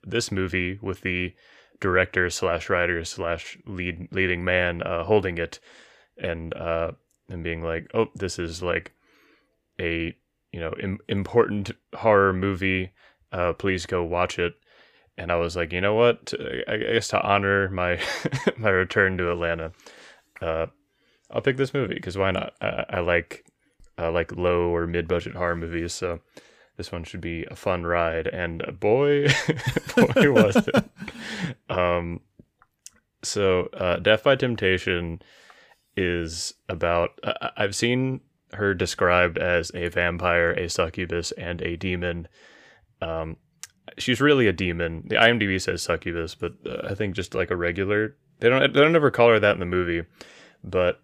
this movie with the director slash writer slash lead leading man uh holding it and uh and being like oh this is like a you know Im- important horror movie uh please go watch it and i was like you know what i, I guess to honor my my return to atlanta uh i'll pick this movie because why not i, I like I like low or mid budget horror movies so this one should be a fun ride, and boy, boy was it! Um, so, uh, "Death by Temptation" is about—I've uh, seen her described as a vampire, a succubus, and a demon. Um, she's really a demon. The IMDb says succubus, but uh, I think just like a regular—they don't—they don't ever call her that in the movie. But